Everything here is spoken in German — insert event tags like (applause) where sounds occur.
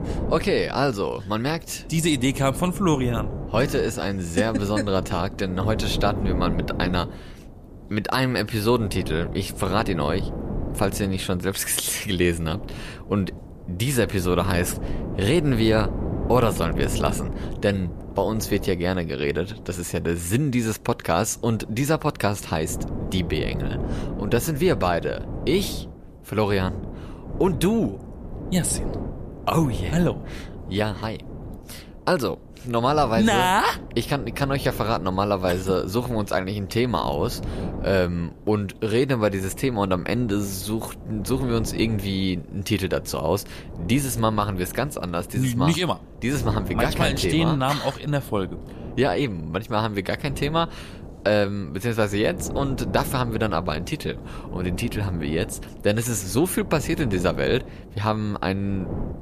Okay, also, man merkt. Diese Idee kam von Florian. Heute ist ein sehr besonderer (laughs) Tag, denn heute starten wir mal mit einer, mit einem Episodentitel. Ich verrate ihn euch, falls ihr nicht schon selbst gelesen habt. Und diese Episode heißt, reden wir oder sollen wir es lassen? Denn bei uns wird ja gerne geredet. Das ist ja der Sinn dieses Podcasts. Und dieser Podcast heißt Die B-Engel. Und das sind wir beide. Ich, Florian. Und du, Jasin. Oh ja. Yeah. Hallo. Ja, hi. Also normalerweise, Na? Ich, kann, ich kann euch ja verraten, normalerweise suchen wir uns eigentlich ein Thema aus ähm, und reden über dieses Thema und am Ende such, suchen wir uns irgendwie einen Titel dazu aus. Dieses Mal machen wir es ganz anders. Dieses Mal, Nicht immer. dieses Mal haben wir Manchmal gar kein Thema. Namen auch in der Folge. Ja, eben. Manchmal haben wir gar kein Thema, ähm, beziehungsweise jetzt und dafür haben wir dann aber einen Titel und den Titel haben wir jetzt, denn es ist so viel passiert in dieser Welt. Wir haben einen